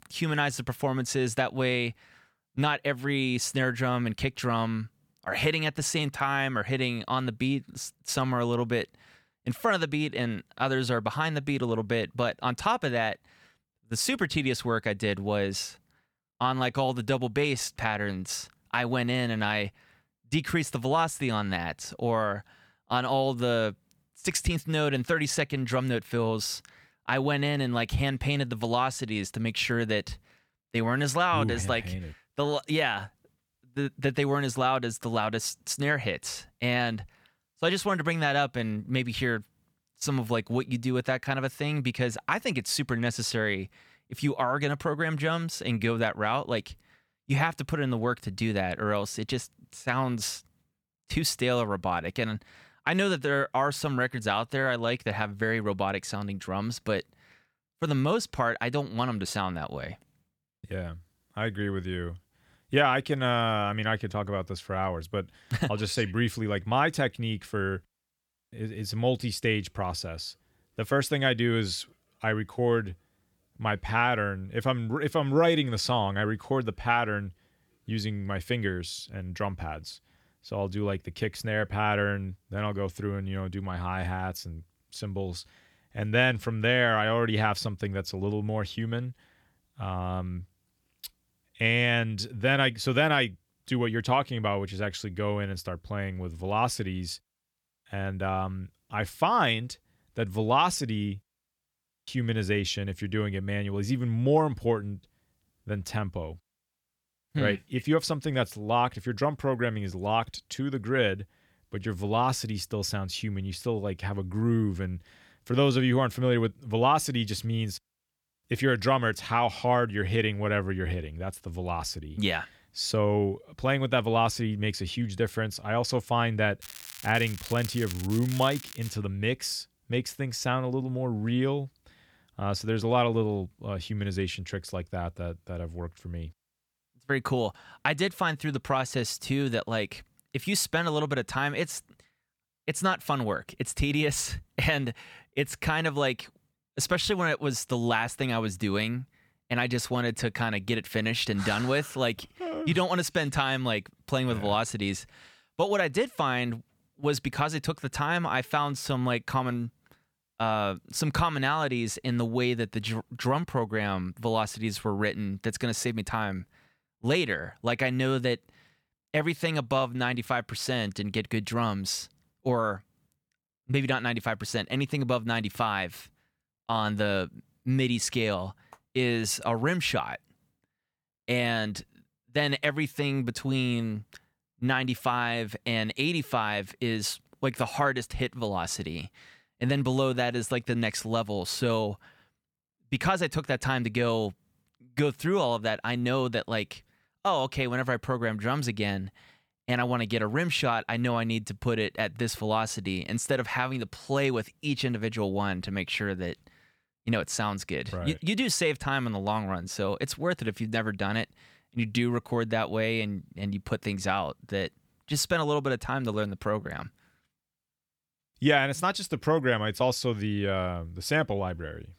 humanize the performances. That way, not every snare drum and kick drum are hitting at the same time, or hitting on the beat. Some are a little bit in front of the beat, and others are behind the beat a little bit. But on top of that, the super tedious work I did was on like all the double bass patterns. I went in and I decrease the velocity on that or on all the 16th note and 32nd drum note fills. I went in and like hand painted the velocities to make sure that they weren't as loud Ooh, as like painted. the yeah, the, that they weren't as loud as the loudest snare hits. And so I just wanted to bring that up and maybe hear some of like what you do with that kind of a thing because I think it's super necessary if you are going to program drums and go that route like you have to put in the work to do that or else it just sounds too stale or robotic and i know that there are some records out there i like that have very robotic sounding drums but for the most part i don't want them to sound that way yeah i agree with you yeah i can uh, i mean i could talk about this for hours but i'll just say briefly like my technique for it's a multi-stage process the first thing i do is i record my pattern. If I'm if I'm writing the song, I record the pattern using my fingers and drum pads. So I'll do like the kick snare pattern. Then I'll go through and you know do my hi hats and cymbals, and then from there I already have something that's a little more human. Um, and then I so then I do what you're talking about, which is actually go in and start playing with velocities, and um, I find that velocity humanization if you're doing it manually is even more important than tempo right mm-hmm. if you have something that's locked if your drum programming is locked to the grid but your velocity still sounds human you still like have a groove and for those of you who aren't familiar with velocity just means if you're a drummer it's how hard you're hitting whatever you're hitting that's the velocity yeah so playing with that velocity makes a huge difference i also find that adding plenty of room mic into the mix makes things sound a little more real uh, so there's a lot of little uh, humanization tricks like that, that that have worked for me it's very cool i did find through the process too that like if you spend a little bit of time it's it's not fun work it's tedious and it's kind of like especially when it was the last thing i was doing and i just wanted to kind of get it finished and done with like you don't want to spend time like playing with velocities but what i did find was because i took the time i found some like common uh, some commonalities in the way that the dr- drum program velocities were written that's going to save me time later. Like, I know that everything above 95% and get good drums, or maybe not 95%, anything above 95 on the MIDI scale is a rim shot. And then everything between 95 and 85 is like the hardest hit velocity. And then below that is like the next level. So because I took that time to go go through all of that, I know that like, oh, okay, whenever I program drums again and I want to get a rim shot, I know I need to put it at this velocity instead of having to play with each individual one to make sure that you know it sounds good. Right. You, you do save time in the long run. So it's worth it if you've never done it and you do record that way and, and you put things out that just spend a little bit of time to learn the program. Yeah, and it's not just the program; it's also the uh, the sample library.